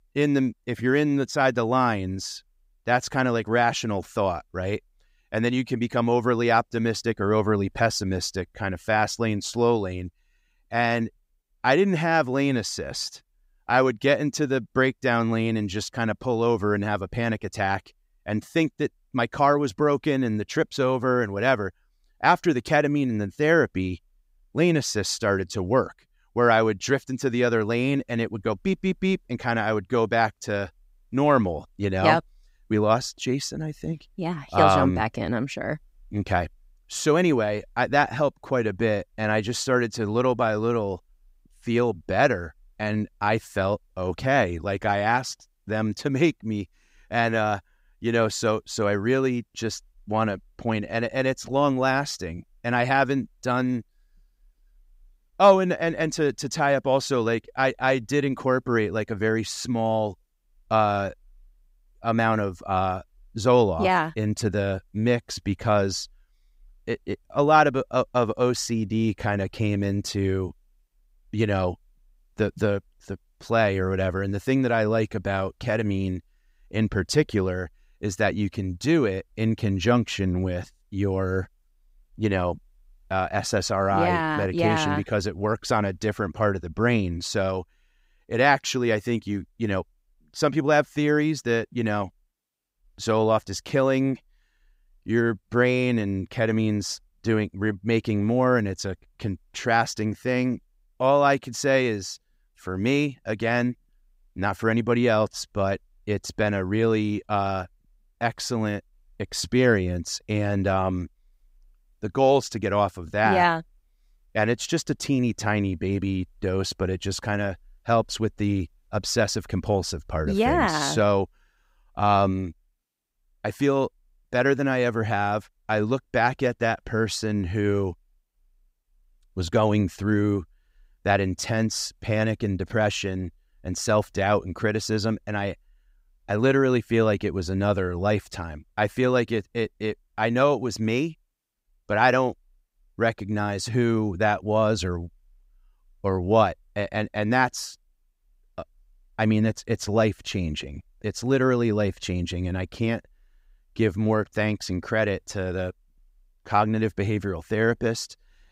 in the if you're in side the lines that's kind of like rational thought right and then you can become overly optimistic or overly pessimistic, kind of fast lane, slow lane. And I didn't have lane assist. I would get into the breakdown lane and just kind of pull over and have a panic attack and think that my car was broken and the trip's over and whatever. After the ketamine and the therapy, lane assist started to work. Where I would drift into the other lane and it would go beep beep beep, and kind of I would go back to normal, you know. Yep. We lost Jason, I think. Yeah, he'll um, jump back in, I'm sure. Okay. So anyway, I, that helped quite a bit and I just started to little by little feel better and I felt okay. Like I asked them to make me and uh you know, so so I really just wanna point and and it's long lasting. And I haven't done Oh, and and, and to to tie up also, like I, I did incorporate like a very small uh Amount of uh, Zoloft yeah. into the mix because it, it, a lot of of OCD kind of came into you know the the the play or whatever. And the thing that I like about ketamine in particular is that you can do it in conjunction with your you know uh, SSRI yeah, medication yeah. because it works on a different part of the brain. So it actually, I think you you know. Some people have theories that, you know, Zoloft is killing your brain and ketamine's doing, making more and it's a contrasting thing. All I could say is for me, again, not for anybody else, but it's been a really uh, excellent experience. And um, the goal is to get off of that. Yeah. And it's just a teeny tiny baby dose, but it just kind of helps with the, obsessive compulsive part of yeah. it. So um I feel better than I ever have. I look back at that person who was going through that intense panic and depression and self-doubt and criticism and I I literally feel like it was another lifetime. I feel like it it, it I know it was me, but I don't recognize who that was or or what and and, and that's I mean, it's it's life changing. It's literally life changing, and I can't give more thanks and credit to the cognitive behavioral therapist